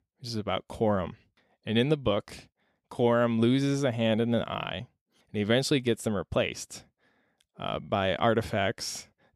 which is about quorum and in the book quorum loses a hand and an eye and he eventually gets them replaced uh, by artifacts